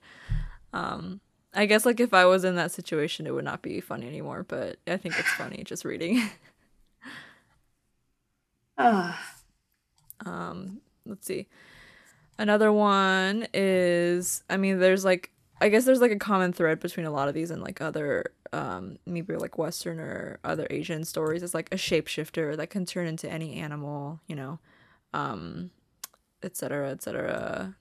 um, I guess like if I was in that situation it would not be funny anymore but I think it's funny just reading ugh um, let's see. Another one is I mean there's like I guess there's like a common thread between a lot of these and like other um maybe like Western or other Asian stories. It's like a shapeshifter that can turn into any animal, you know, um, etc. Cetera, etc. Cetera.